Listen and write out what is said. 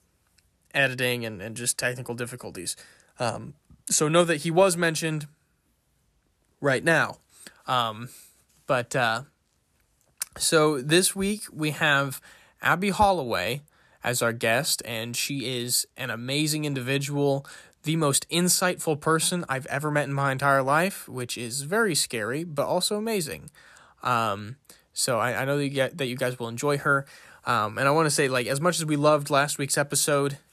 editing and, and just technical difficulties um so know that he was mentioned right now um but uh so this week we have Abby Holloway as our guest and she is an amazing individual the most insightful person I've ever met in my entire life which is very scary but also amazing um, so I, I know that you, get, that you guys will enjoy her um, and I want to say like as much as we loved last week's episode